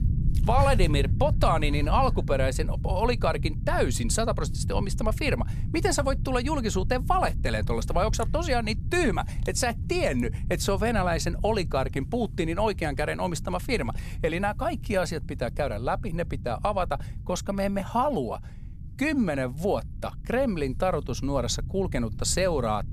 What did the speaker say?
Vladimir Potaninin alkuperäisen oligarkin täysin sataprosenttisesti omistama firma. Miten sä voit tulla julkisuuteen valehteleen tuollaista vai onko sä tosiaan niin tyhmä, että sä et tiennyt, että se on venäläisen oligarkin Putinin oikean käden omistama firma. Eli nämä kaikki asiat pitää käydä läpi, ne pitää avata, koska me emme halua, kymmenen vuotta Kremlin nuorassa kulkenutta seuraa